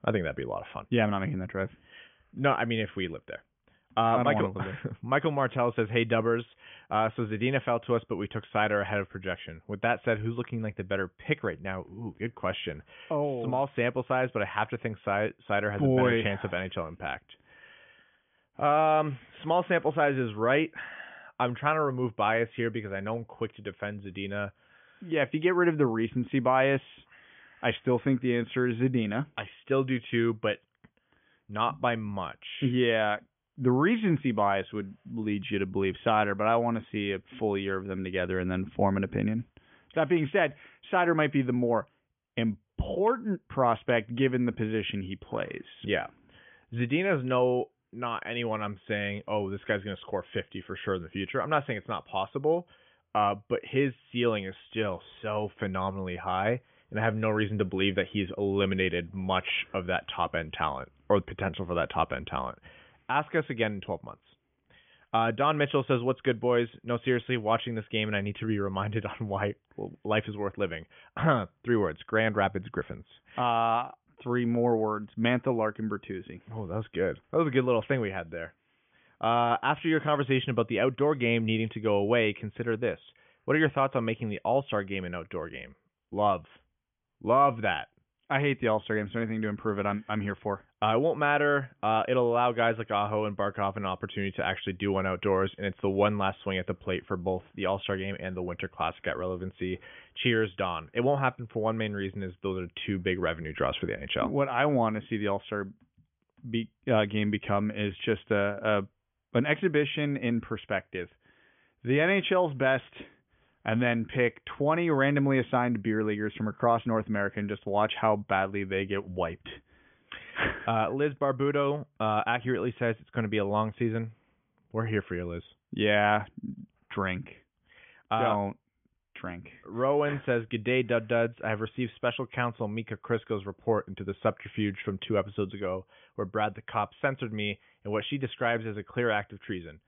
I think that'd be a lot of fun. Yeah, I'm not making that drive. No, I mean if we lived there. Uh Michael Michael Martell says, hey dubbers. Uh so Zadina fell to us, but we took Cider ahead of projection. With that said, who's looking like the better pick right now? Ooh, good question. Oh. small sample size, but I have to think cider has Boy. a better chance of NHL impact. Um small sample size is right. I'm trying to remove bias here because I know I'm quick to defend Zadina. Yeah, if you get rid of the recency bias, I still think the answer is Zadina. I still do too, but not by much. yeah. The recency bias would lead you to believe Cider, but I want to see a full year of them together and then form an opinion. That being said, Cider might be the more important prospect given the position he plays. Yeah. Zadina's no not anyone I'm saying, oh, this guy's gonna score fifty for sure in the future. I'm not saying it's not possible, uh, but his ceiling is still so phenomenally high. And I have no reason to believe that he's eliminated much of that top end talent or the potential for that top end talent. Ask us again in 12 months. Uh, Don Mitchell says, What's good, boys? No, seriously, watching this game and I need to be reminded on why life is worth living. three words Grand Rapids, Griffins. Uh, three more words. Mantha, Larkin, Bertuzzi. Oh, that was good. That was a good little thing we had there. Uh, after your conversation about the outdoor game needing to go away, consider this What are your thoughts on making the All Star game an outdoor game? Love. Love that. I hate the All Star Game, so anything to improve it, I'm, I'm here for. Uh, it won't matter. Uh, it'll allow guys like Aho and Barkov an opportunity to actually do one outdoors, and it's the one last swing at the plate for both the All Star Game and the Winter Classic at relevancy. Cheers, Don. It won't happen for one main reason: is those are two big revenue draws for the NHL. What I want to see the All Star be, uh, game become is just a, a an exhibition in perspective. The NHL's best. And then pick 20 randomly assigned beer leaguers from across North America and just watch how badly they get wiped. Uh, Liz Barbudo uh, accurately says it's going to be a long season. We're here for you, Liz. Yeah. Drink. Don't uh, drink. Rowan says, good day, dud duds. I have received special counsel Mika Crisco's report into the subterfuge from two episodes ago where Brad the cop censored me and what she describes as a clear act of treason